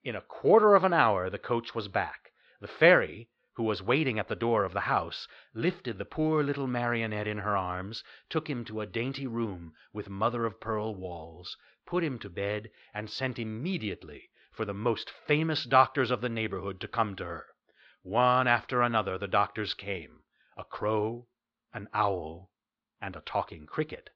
In a quarter of an hour, the coach was back the fairy who was waiting at the door of the house lifted the poor little marionette in her arms took him to a dainty room with mother-of-pearl walls put him to bed and sent immediately for the most famous doctors of the neighborhood to come to her one after another the doctors came a crow an owl and a talking cricket